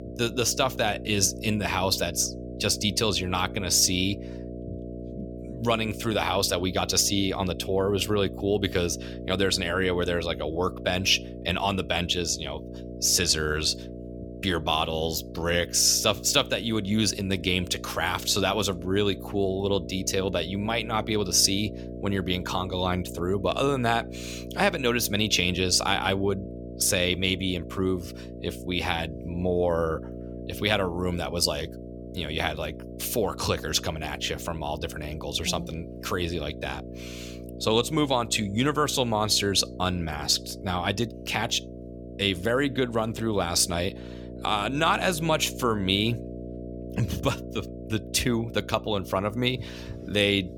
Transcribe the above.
The the stuff that is in the house that's just details you're not gonna see running through the house that we got to see on the tour was really cool because you know there's an area where there's like a workbench, and on the benches you know scissors beer bottles, bricks, stuff, stuff that you would use in the game to craft. So that was a really cool little detail that you might not be able to see when you're being conga lined through. But other than that, I haven't noticed many changes. I, I would say maybe improve if we had more if we had a room that was like, you know, you had like four clickers coming at you from all different angles or mm-hmm. something crazy like that. So let's move on to Universal Monsters Unmasked. Now I did catch a very good run through last night. Uh, not as much for me, but the the two, the couple in front of me, they